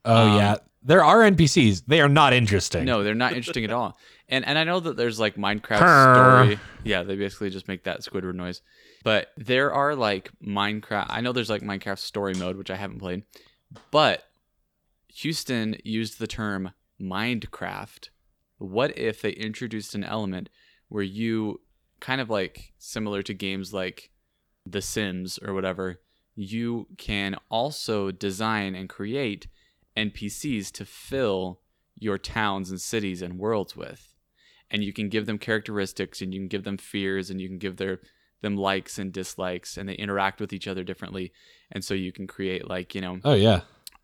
oh um, yeah there are npcs they are not interesting no they're not interesting at all and and i know that there's like minecraft Turr. story yeah they basically just make that squidward noise but there are like minecraft i know there's like minecraft story mode which i haven't played but Houston used the term minecraft what if they introduced an element where you kind of like similar to games like the Sims or whatever you can also design and create NPCs to fill your towns and cities and worlds with and you can give them characteristics and you can give them fears and you can give their them likes and dislikes and they interact with each other differently and so you can create like you know oh yeah